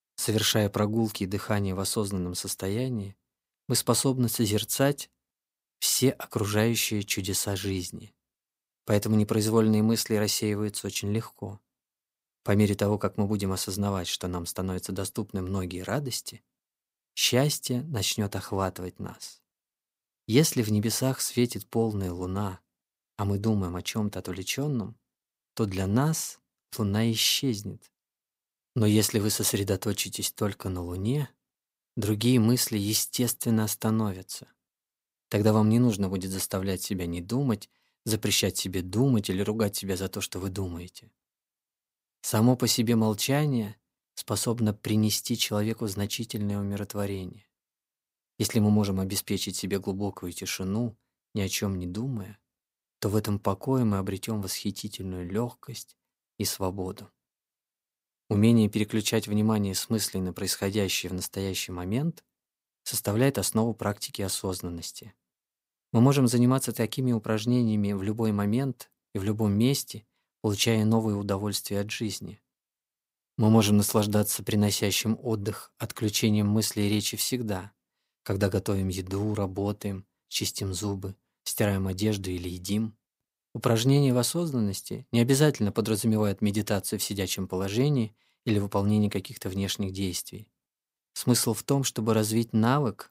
Совершая прогулки и дыхание в осознанном состоянии, мы способны созерцать все окружающие чудеса жизни. Поэтому непроизвольные мысли рассеиваются очень легко. По мере того, как мы будем осознавать, что нам становятся доступны многие радости, счастье начнет охватывать нас. Если в небесах светит полная луна, а мы думаем о чем-то отвлеченном, то для нас луна исчезнет. Но если вы сосредоточитесь только на луне, другие мысли естественно остановятся. Тогда вам не нужно будет заставлять себя не думать, запрещать себе думать или ругать себя за то, что вы думаете. Само по себе молчание способно принести человеку значительное умиротворение. Если мы можем обеспечить себе глубокую тишину, ни о чем не думая, то в этом покое мы обретем восхитительную легкость и свободу. Умение переключать внимание с мыслей на происходящее в настоящий момент составляет основу практики осознанности. Мы можем заниматься такими упражнениями в любой момент и в любом месте, получая новые удовольствия от жизни. Мы можем наслаждаться приносящим отдых отключением мыслей и речи всегда. Когда готовим еду, работаем, чистим зубы, стираем одежду или едим, упражнение в осознанности не обязательно подразумевает медитацию в сидячем положении или выполнение каких-то внешних действий. Смысл в том, чтобы развить навык,